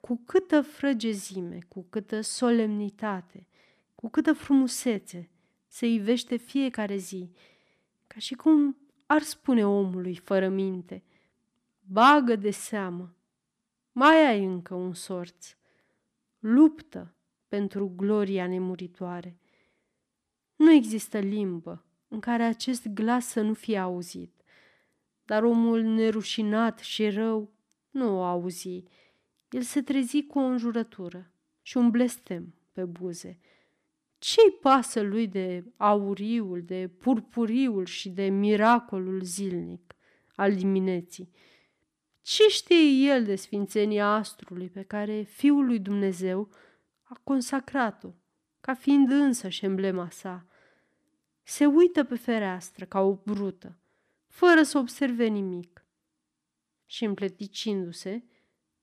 cu câtă frăgezime, cu câtă solemnitate, cu câtă frumusețe se ivește fiecare zi, ca și cum ar spune omului fără minte: bagă de seamă! Mai ai încă un sorț! Luptă pentru gloria nemuritoare! Nu există limbă în care acest glas să nu fie auzit! Dar omul nerușinat și rău nu o auzi, el se trezește cu o înjurătură și un blestem pe buze ce-i pasă lui de auriul, de purpuriul și de miracolul zilnic al dimineții? Ce știe el de sfințenia astrului pe care Fiul lui Dumnezeu a consacrat-o, ca fiind însă și emblema sa? Se uită pe fereastră ca o brută, fără să observe nimic. Și împleticindu-se,